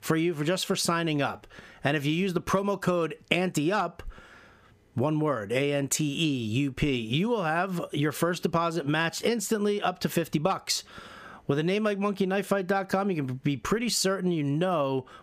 for you for just for signing up? And if you use the promo code ANTIUP, one word, A-N-T-E-U-P. You will have your first deposit matched instantly up to fifty bucks. With a name like monkeyknifefight.com, you can be pretty certain you know